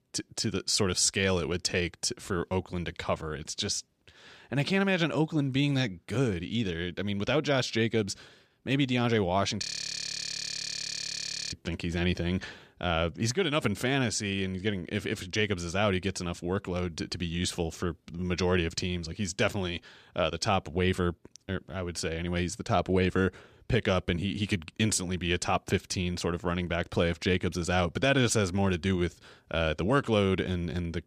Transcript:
to, to the sort of scale it would take to, for oakland to cover it's just and i can't imagine oakland being that good either i mean without josh jacobs maybe DeAndre washington really think he's anything uh, he's good enough in fantasy and he's getting if, if jacobs is out he gets enough workload to, to be useful for the majority of teams like he's definitely uh, the top waiver or I would say anyway, he's the top waiver pickup, and he, he could instantly be a top fifteen sort of running back play if Jacobs is out. But that just has more to do with uh, the workload and and the